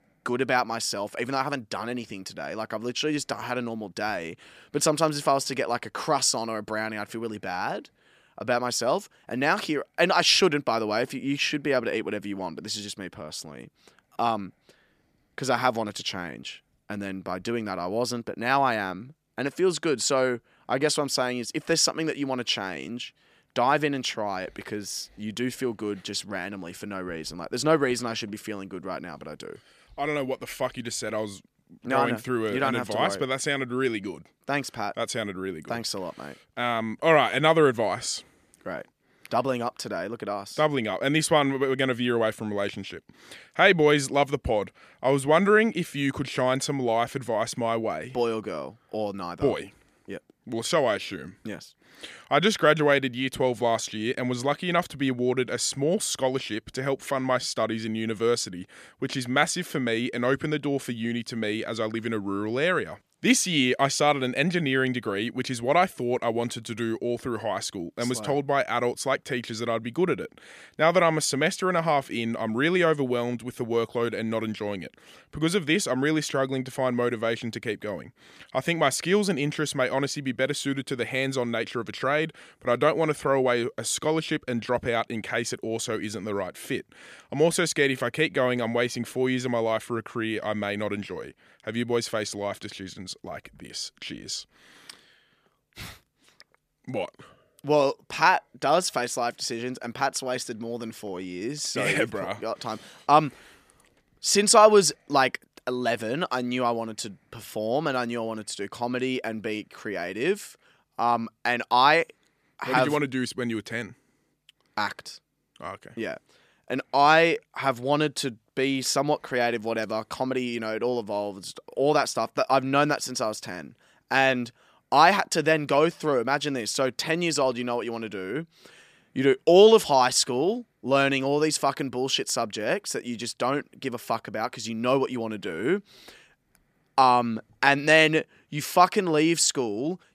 Good about myself, even though I haven't done anything today. Like I've literally just done, had a normal day. But sometimes if I was to get like a croissant or a brownie, I'd feel really bad about myself. And now here, and I shouldn't, by the way. If you, you should be able to eat whatever you want, but this is just me personally. Because um, I have wanted to change, and then by doing that, I wasn't. But now I am, and it feels good. So I guess what I'm saying is, if there's something that you want to change, dive in and try it because you do feel good just randomly for no reason. Like there's no reason I should be feeling good right now, but I do. I don't know what the fuck you just said. I was going no, no. through a, you don't an have advice, but that sounded really good. Thanks, Pat. That sounded really good. Thanks a lot, mate. Um, all right, another advice. Great. Doubling up today. Look at us. Doubling up. And this one, we're going to veer away from relationship. Hey, boys, love the pod. I was wondering if you could shine some life advice my way. Boy or girl? Or neither. Boy. Party. Yep. Well, so I assume. Yes. I just graduated year 12 last year and was lucky enough to be awarded a small scholarship to help fund my studies in university, which is massive for me and opened the door for uni to me as I live in a rural area. This year, I started an engineering degree, which is what I thought I wanted to do all through high school, and it's was like... told by adults like teachers that I'd be good at it. Now that I'm a semester and a half in, I'm really overwhelmed with the workload and not enjoying it. Because of this, I'm really struggling to find motivation to keep going. I think my skills and interests may honestly be better suited to the hands on nature of a trade. But I don't want to throw away a scholarship and drop out in case it also isn't the right fit. I'm also scared if I keep going, I'm wasting four years of my life for a career I may not enjoy. Have you boys faced life decisions like this? Cheers. what? Well, Pat does face life decisions, and Pat's wasted more than four years. So yeah, bro. Um, since I was like 11, I knew I wanted to perform and I knew I wanted to do comedy and be creative. Um, and I what have What did you want to do when you were ten? Act. Oh, okay. Yeah. And I have wanted to be somewhat creative, whatever. Comedy, you know, it all evolves all that stuff. But I've known that since I was ten. And I had to then go through imagine this. So ten years old, you know what you want to do. You do all of high school learning all these fucking bullshit subjects that you just don't give a fuck about because you know what you want to do. Um and then you fucking leave school.